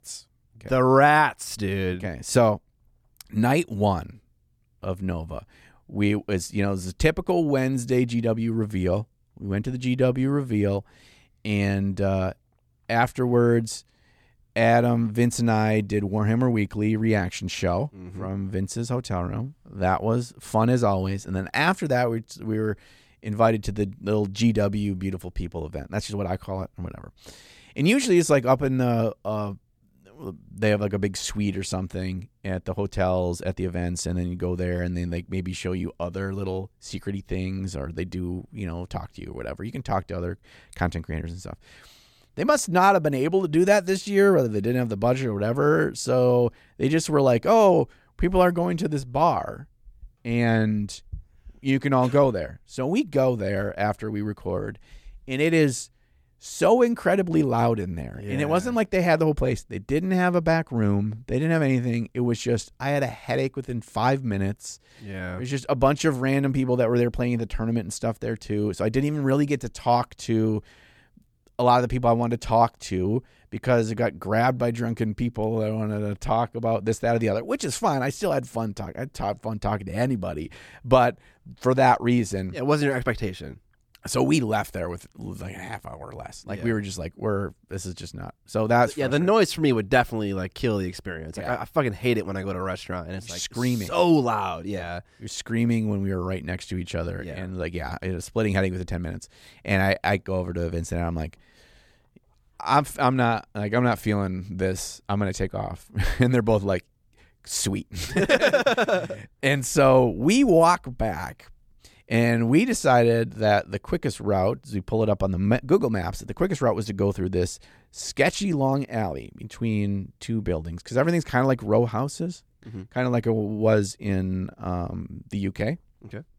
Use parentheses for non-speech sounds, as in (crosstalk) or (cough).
Okay. The rats, dude. Okay. So night one of Nova, we was, you know, it's a typical Wednesday GW reveal we went to the gw reveal and uh, afterwards adam vince and i did warhammer weekly reaction show mm-hmm. from vince's hotel room that was fun as always and then after that we, we were invited to the little gw beautiful people event that's just what i call it or whatever and usually it's like up in the uh, they have like a big suite or something at the hotels at the events and then you go there and then like maybe show you other little secrety things or they do, you know, talk to you or whatever. You can talk to other content creators and stuff. They must not have been able to do that this year, whether they didn't have the budget or whatever. So they just were like, oh, people are going to this bar and you can all go there. So we go there after we record and it is so incredibly loud in there, yeah. and it wasn't like they had the whole place, they didn't have a back room, they didn't have anything. It was just, I had a headache within five minutes. Yeah, it was just a bunch of random people that were there playing the tournament and stuff there, too. So I didn't even really get to talk to a lot of the people I wanted to talk to because it got grabbed by drunken people that I wanted to talk about this, that, or the other, which is fine. I still had fun talking, I had fun talking to anybody, but for that reason, it wasn't your expectation. So we left there with like a half hour or less. Like yeah. we were just like, we're this is just not. So that's Yeah, the sure. noise for me would definitely like kill the experience. Like yeah. I, I fucking hate it when I go to a restaurant and it's You're like screaming so loud. Yeah. You're screaming when we were right next to each other. Yeah. And like yeah, it was splitting heading within the ten minutes. And I, I go over to Vincent and I'm like I'm i I'm not like I'm not feeling this. I'm gonna take off. And they're both like sweet. (laughs) (laughs) (laughs) and so we walk back and we decided that the quickest route, as we pull it up on the ma- Google Maps, that the quickest route was to go through this sketchy long alley between two buildings cuz everything's kind of like row houses, mm-hmm. kind of like it was in um, the UK. Okay.